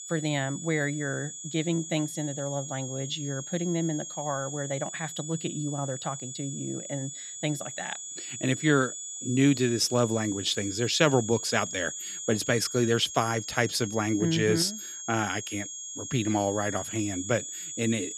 for them where you're giving things into their love language, you're putting them in the car where they don't have to look at you while they're talking to you and things like that. And if you're New to this love language things. There's several books out there, but it's basically there's five types of languages. Mm-hmm. Uh, I can't repeat them all right offhand but and it,